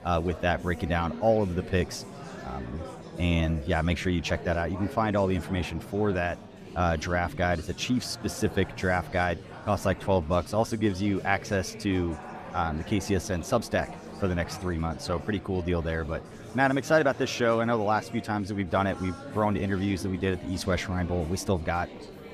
Uh, with that breaking down all of the picks, um, and yeah, make sure you check that out. You can find all the information for that uh, draft guide. It's a Chiefs specific draft guide. Costs like twelve bucks. Also gives you access to um, the sub substack for the next three months. So pretty cool deal there. But man, I'm excited about this show. I know the last few times that we've done it, we've thrown to interviews that we did at the East West Shrine Bowl. We still have got